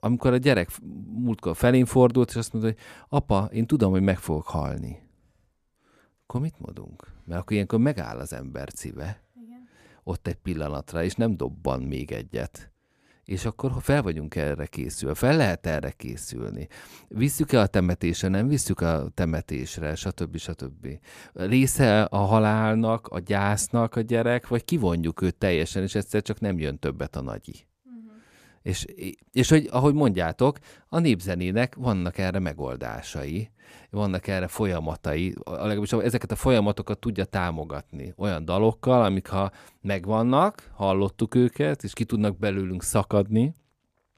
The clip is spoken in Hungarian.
amikor a gyerek múltkor felén fordult, és azt mondta, hogy apa, én tudom, hogy meg fogok halni. Akkor mit mondunk? Mert akkor ilyenkor megáll az ember szíve, ott egy pillanatra, és nem dobban még egyet. És akkor, ha fel vagyunk erre készülve, fel lehet erre készülni. Visszük-e a temetésre, nem visszük a temetésre, stb. stb. része a halálnak, a gyásznak a gyerek, vagy kivonjuk őt teljesen, és egyszer csak nem jön többet a nagyi. És, és hogy, ahogy mondjátok, a népzenének vannak erre megoldásai, vannak erre folyamatai, a ezeket a folyamatokat tudja támogatni olyan dalokkal, amik ha megvannak, hallottuk őket, és ki tudnak belőlünk szakadni,